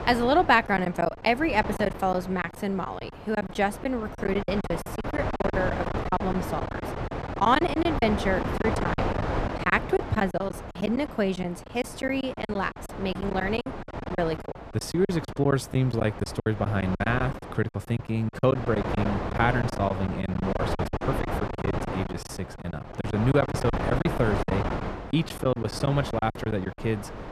As a little background info, every episode follows Max and Molly, who have just been recruited into a secret order of problem solvers on an adventure through time, packed with puzzles, hidden equations, history, and laughs, making learning. Really cool. The series explores themes like the stories behind math, critical thinking, code breaking, pattern solving, and more. So it's perfect for kids ages six and up. There's a new episode every Thursday, each filled with so much laughter that your kids